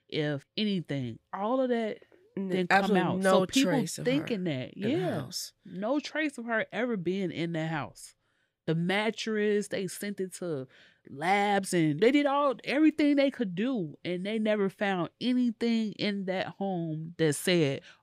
if anything. All of that and didn't come out. No so trace people of thinking her that. Yeah. No trace of her ever being in the house. The mattress, they sent it to labs and they did all everything they could do and they never found anything in that home that said